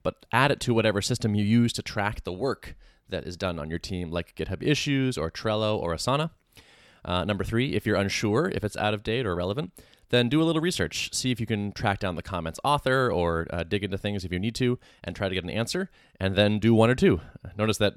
but add it to whatever system you use to track the work that is done on your team, like GitHub Issues or Trello or Asana. Uh, number three, if you're unsure if it's out of date or relevant, then do a little research. See if you can track down the comments author or uh, dig into things if you need to and try to get an answer. And then do one or two. Notice that